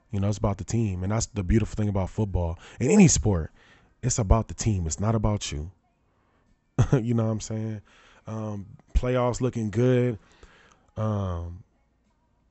you know, it's about the team. And that's the beautiful thing about football In any sport, it's about the team. It's not about you. you know what I'm saying? Um, playoffs looking good. Um,